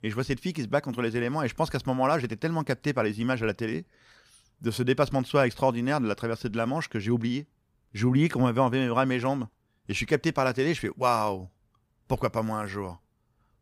et je vois cette fille qui se bat contre les éléments et je pense qu'à ce moment-là j'étais tellement capté par les images à la télé de ce dépassement de soi extraordinaire de la traversée de la Manche que j'ai oublié. J'ai oublié qu'on m'avait enlevé mes bras, mes jambes et je suis capté par la télé. Je fais waouh, pourquoi pas moi un jour